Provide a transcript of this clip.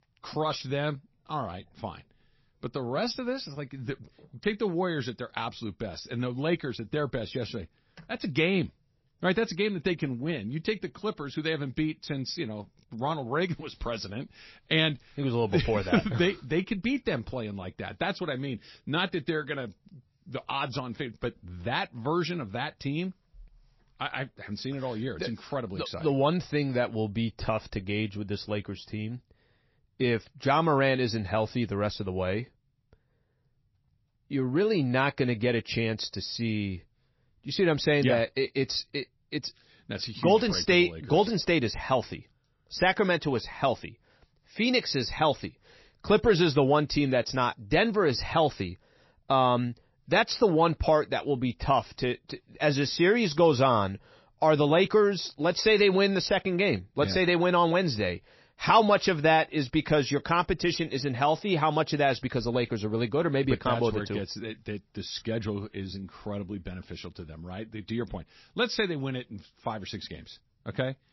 crush them. All right, fine. But the rest of this is like the, take the Warriors at their absolute best, and the Lakers at their best yesterday. That's a game. Right? that's a game that they can win. You take the Clippers, who they haven't beat since you know Ronald Reagan was president, and I think it was a little before that. they they could beat them playing like that. That's what I mean. Not that they're gonna the odds on, but that version of that team, I, I haven't seen it all year. It's the, incredibly exciting. The, the one thing that will be tough to gauge with this Lakers team, if John Moran isn't healthy the rest of the way, you're really not going to get a chance to see. You see what I'm saying? Yeah. That it's it, it's that's a huge Golden State. Golden State is healthy. Sacramento is healthy. Phoenix is healthy. Clippers is the one team that's not. Denver is healthy. Um, that's the one part that will be tough to, to as the series goes on. Are the Lakers? Let's say they win the second game. Let's yeah. say they win on Wednesday. How much of that is because your competition isn't healthy? How much of that is because the Lakers are really good, or maybe but a combo of the two? It gets. The, the, the schedule is incredibly beneficial to them, right? The, to your point, let's say they win it in five or six games, okay?